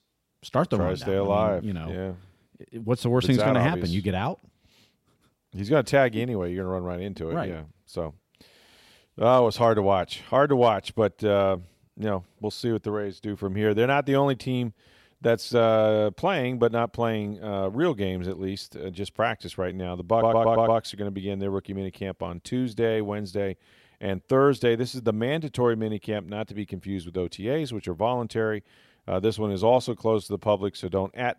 Start the Try rundown. Stay alive. I mean, you know, yeah. it, what's the worst thing going to happen? You get out? He's going to tag you anyway. You're going to run right into it. Right. Yeah. So, that oh, was hard to watch. Hard to watch, but, uh, you no, know, we'll see what the Rays do from here. They're not the only team that's uh, playing, but not playing uh, real games at least. Uh, just practice right now. The Bucks are going to begin their rookie minicamp on Tuesday, Wednesday, and Thursday. This is the mandatory mini camp, not to be confused with OTAs, which are voluntary. Uh, this one is also closed to the public, so don't at